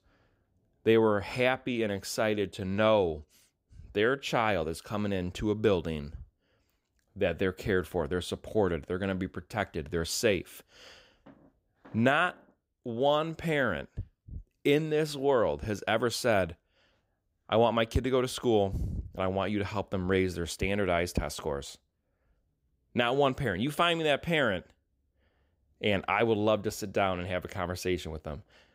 They were happy and excited to know their child is coming into a building that they're cared for, they're supported, they're gonna be protected, they're safe. Not one parent in this world has ever said, I want my kid to go to school and I want you to help them raise their standardized test scores. Not one parent. You find me that parent and I would love to sit down and have a conversation with them.